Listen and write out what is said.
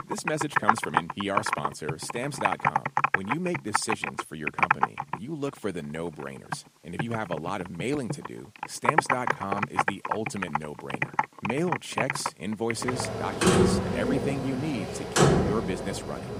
this message comes from npr sponsor stamps.com when you make decisions for your company, you look for the no brainers. And if you have a lot of mailing to do, stamps.com is the ultimate no brainer. Mail checks, invoices, documents, and everything you need to keep your business running.